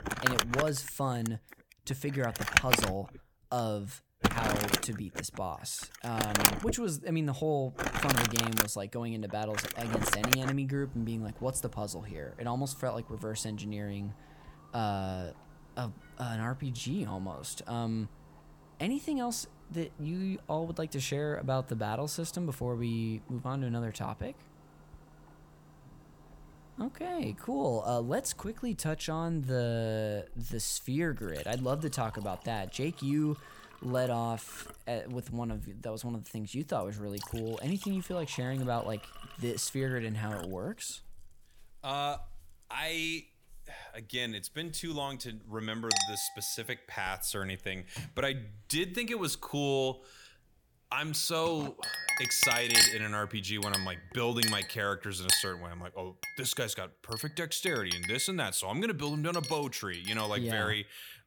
and it was fun to figure out the puzzle of how to beat this boss. Um which was I mean the whole fun of the game was like going into battles against any enemy group and being like what's the puzzle here it almost felt like reverse engineering uh a, a, an rpg almost um anything else that you all would like to share about the battle system before we move on to another topic okay cool uh, let's quickly touch on the the sphere grid i'd love to talk about that jake you let off with one of that was one of the things you thought was really cool anything you feel like sharing about like this sphere grid and how it works uh i again it's been too long to remember the specific paths or anything but i did think it was cool i'm so excited in an rpg when i'm like building my characters in a certain way i'm like oh this guy's got perfect dexterity and this and that so i'm gonna build him down a bow tree you know like yeah. very